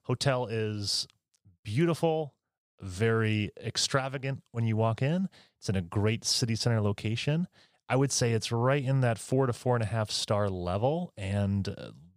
Hotel is beautiful, very extravagant when you walk in. It's in a great city center location. I would say it's right in that four to four and a half star level and